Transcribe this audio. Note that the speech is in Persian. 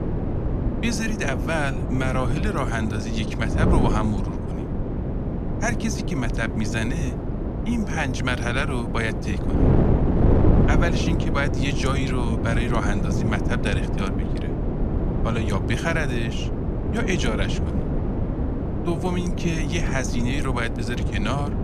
بذارید اول مراحل راه اندازی یک متب رو با هم مرور کنیم. هر کسی که متب میزنه این پنج مرحله رو باید طی کنه. اولش این که باید یه جایی رو برای راه اندازی مطب در اختیار بگیره. حالا یا بخردش یا اجارش کنه. دوم این که یه هزینه رو باید بذاره کنار